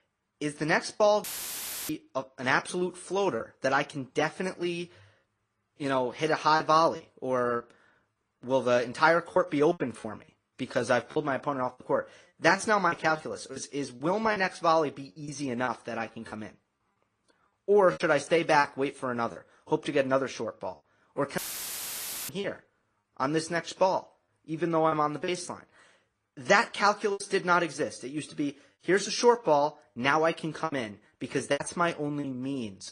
is the next ball a, an absolute floater that i can definitely you know hit a high volley or will the entire court be open for me because i've pulled my opponent off the court that's now my calculus is, is will my next volley be easy enough that i can come in or should i stay back wait for another hope to get another short ball or can from here on this next ball, even though I'm on the baseline, that calculus did not exist. It used to be: here's a short ball. Now I can come in because that's my only means